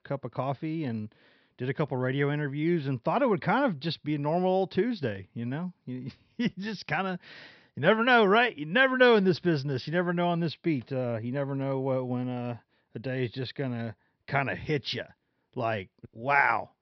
cup of coffee and did a couple of radio interviews and thought it would kind of just be a normal old Tuesday, you know? You, you just kind of, you never know, right? You never know in this business. You never know on this beat. Uh, you never know what, when uh, a day is just going to kind of hit you. Like, wow,